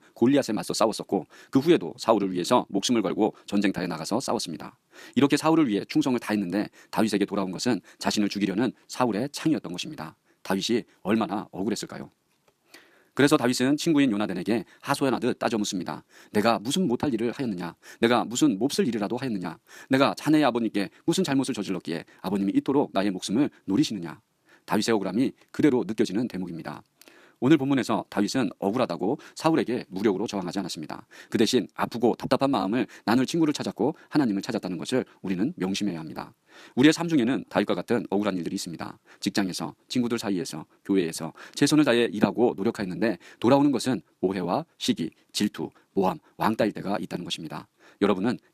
골리앗에 맞서 싸웠었고, 그 후에도 사울을 위해서 목숨을 걸고 전쟁터에 나가서 싸웠습니다. 이렇게 사울을 위해 충성을 다했는데, 다윗에게 돌아온 것은 자신을 죽이려는 사울의 창이었던 것입니다. 다윗이. 얼마나 억울했을까요? 그래서 다윗은 친구인 요나덴에게 하소연하듯 따져 묻습니다. 내가 무슨 못할 일을 하였느냐? 내가 무슨 몹쓸 일이라도 하였느냐? 내가 자네의 아버님께 무슨 잘못을 저질렀기에 아버님이 이토록 나의 목숨을 노리시느냐? 다윗의 억울함이 그대로 느껴지는 대목입니다. 오늘 본문에서 다윗은 억울하다고 사울에게 무력으로 저항하지 않았습니다. 그 대신 아프고 답답한 마음을 나눌 친구를 찾았고 하나님을 찾았다는 것을 우리는 명심해야 합니다. 우리의 삶 중에는 다윗과 같은 억울한 일들이 있습니다. 직장에서, 친구들 사이에서, 교회에서 최선을 다해 일하고 노력하였는데 돌아오는 것은 오해와 시기, 질투, 모함, 왕따일 때가 있다는 것입니다. 여러분은